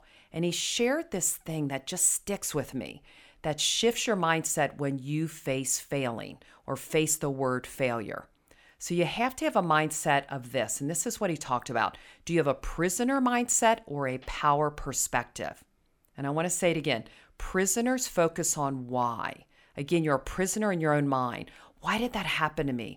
And he shared this thing that just sticks with me that shifts your mindset when you face failing or face the word failure. So, you have to have a mindset of this. And this is what he talked about Do you have a prisoner mindset or a power perspective? And I want to say it again prisoners focus on why. Again, you're a prisoner in your own mind. Why did that happen to me?